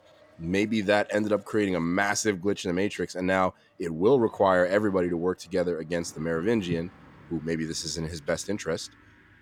maybe that ended up creating a massive glitch in the matrix, and now it will require everybody to work together against the Merovingian. Mm-hmm. Who maybe this is in his best interest.